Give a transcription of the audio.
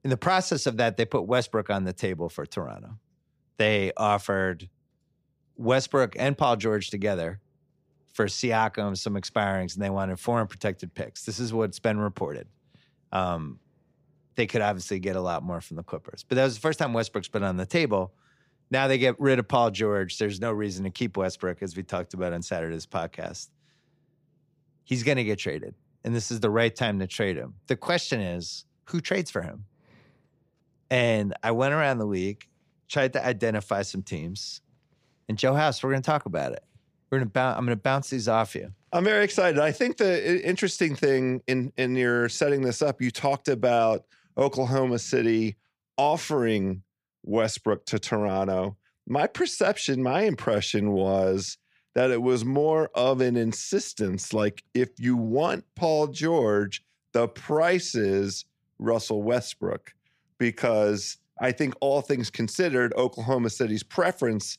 in the process of that they put westbrook on the table for toronto. They offered Westbrook and Paul George together for Siakam some expirings, and they wanted foreign protected picks. This is what's been reported. Um, they could obviously get a lot more from the Clippers, but that was the first time Westbrook's been on the table. Now they get rid of Paul George. There's no reason to keep Westbrook, as we talked about on Saturday's podcast. He's going to get traded, and this is the right time to trade him. The question is, who trades for him? And I went around the league. Tried to identify some teams. And Joe House, we're gonna talk about it. We're going to b- I'm gonna bounce these off you. I'm very excited. I think the interesting thing in, in your setting this up, you talked about Oklahoma City offering Westbrook to Toronto. My perception, my impression was that it was more of an insistence: like, if you want Paul George, the price is Russell Westbrook. Because I think all things considered, Oklahoma City's preference